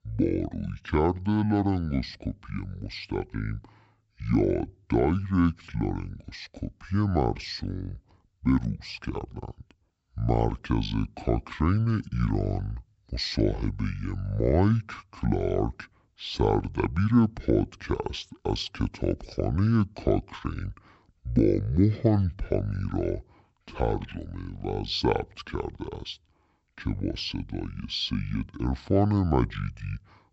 با رویکرد کرده لارنگوسکوپی مستقیم یا دایرکت لارنگوسکوپی مرسوم به کردند. مرکز کاکرین ایران مصاحبه مایک کلارک سردبیر پادکست از کتابخانه کاکرین با موهان پامیرا ترجمه و ضبط کرده است که با صدای سید ارفان مجیدی